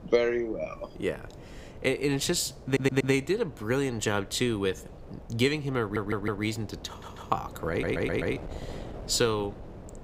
very well. Yeah. And it's just they did a brilliant job too with giving him a reason to talk, right? So